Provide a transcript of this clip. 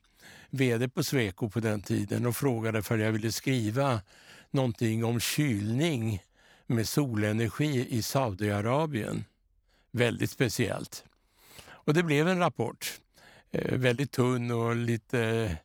vd på Sweco på den tiden och frågade för att jag ville skriva någonting om kylning med solenergi i Saudiarabien. Väldigt speciellt. Och det blev en rapport. Väldigt tunn och lite,